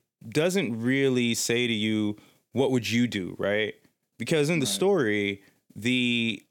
doesn't really say to you what would you do right because in right. the story the